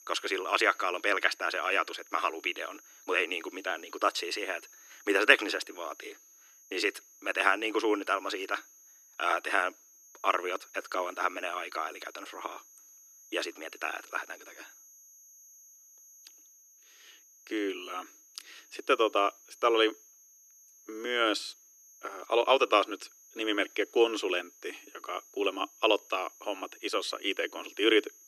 koska sillä asiakkaalla on pelkästään se ajatus, että mä haluan videon, mutta ei niin kuin mitään niin touchia siihen, että mitä se teknisesti vaatii. Niin Sitten me tehdään niin kuin suunnitelma siitä, äh, tehdään arviot, että kauan tähän menee aikaa, eli käytännössä rahaa, ja sitten mietitään, että lähdetäänkö tekemään. Kyllä. Sitten tota, täällä oli myös, ää, autetaan nyt nimimerkkiä konsulentti, joka kuulema aloittaa hommat isossa